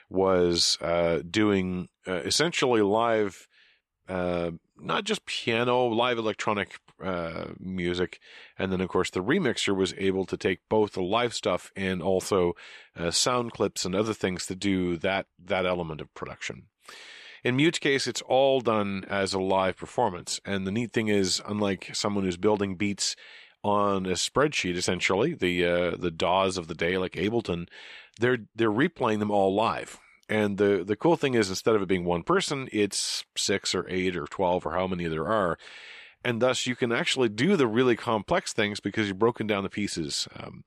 was uh, doing uh, essentially live—not uh, just piano, live electronic uh, music—and then of course the remixer was able to take both the live stuff and also uh, sound clips and other things to do that that element of production. In mute's case, it's all done as a live performance, and the neat thing is, unlike someone who's building beats on a spreadsheet essentially the uh the daws of the day like Ableton they're they're replaying them all live and the the cool thing is instead of it being one person it's six or eight or 12 or how many there are and thus you can actually do the really complex things because you've broken down the pieces um,